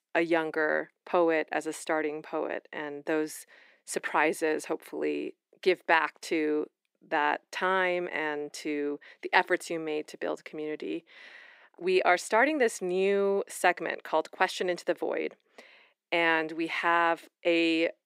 a younger poet, as a starting poet. And those surprises hopefully give back to that time and to the efforts you made to build community. We are starting this new segment called Question into the Void. And we have a